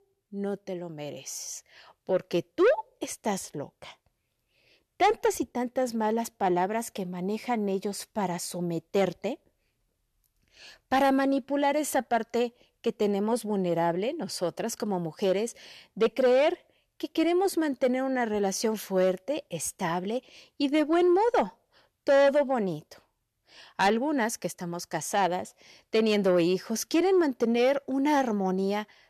no te lo mereces, porque tú estás loca tantas y tantas malas palabras que manejan ellos para someterte, para manipular esa parte que tenemos vulnerable, nosotras como mujeres, de creer que queremos mantener una relación fuerte, estable y de buen modo, todo bonito. Algunas que estamos casadas, teniendo hijos, quieren mantener una armonía